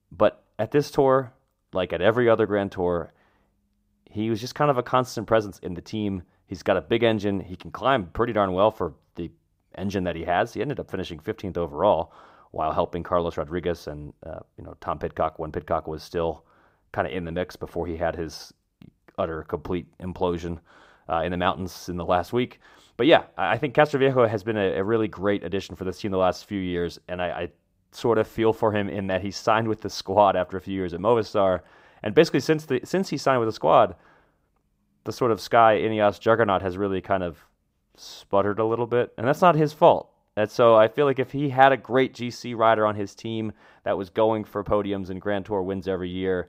but at this tour, like at every other Grand Tour, he was just kind of a constant presence in the team, he's got a big engine, he can climb pretty darn well for the engine that he has, he ended up finishing 15th overall. While helping Carlos Rodriguez and uh, you know Tom Pitcock when Pitcock was still kind of in the mix before he had his utter complete implosion uh, in the mountains in the last week, but yeah, I think Viejo has been a, a really great addition for this team the last few years, and I, I sort of feel for him in that he signed with the squad after a few years at Movistar, and basically since the, since he signed with the squad, the sort of sky Ineos juggernaut has really kind of sputtered a little bit, and that's not his fault. And so I feel like if he had a great GC rider on his team that was going for podiums and Grand Tour wins every year,